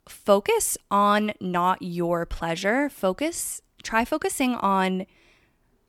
focus on not your pleasure. Focus, try focusing on